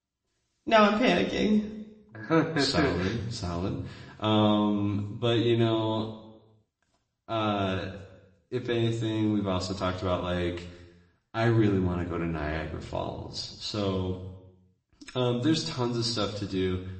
no, I'm panicking. solid, solid. Um, but you know uh, if anything, we've also talked about like I really want to go to Niagara Falls. So, um there's tons of stuff to do.